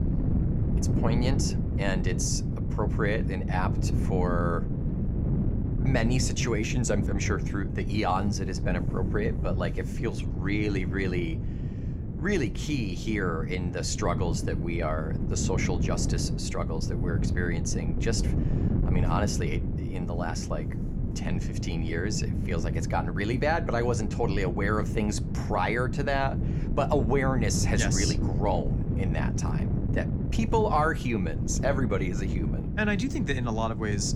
It's poignant and it's appropriate and apt for many situations I'm, I'm sure through the eons it has been appropriate but like it feels really really really key here in the struggles that we are the social justice struggles that we're experiencing just i mean honestly it, in the last like 10 15 years it feels like it's gotten really bad but i wasn't totally aware of things prior to that but awareness has yes. really grown in that time that people are humans everybody is a human and i do think that in a lot of ways